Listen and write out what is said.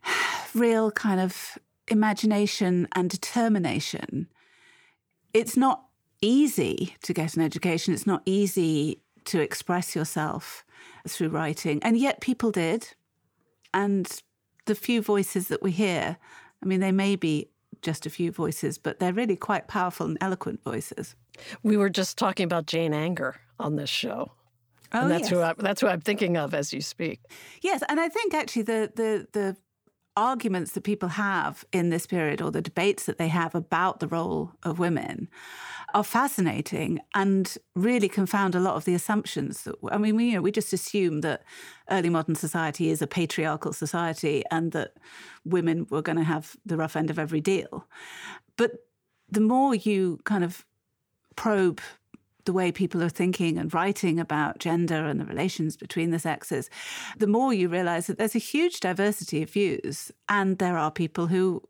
real kind of imagination and determination, it's not. Easy to get an education. It's not easy to express yourself through writing, and yet people did. And the few voices that we hear—I mean, they may be just a few voices, but they're really quite powerful and eloquent voices. We were just talking about Jane Anger on this show, oh, and that's yes. who—that's who I'm thinking of as you speak. Yes, and I think actually the the the. Arguments that people have in this period, or the debates that they have about the role of women, are fascinating and really confound a lot of the assumptions. That, I mean, we, you know, we just assume that early modern society is a patriarchal society and that women were going to have the rough end of every deal. But the more you kind of probe, the way people are thinking and writing about gender and the relations between the sexes, the more you realize that there's a huge diversity of views. And there are people who,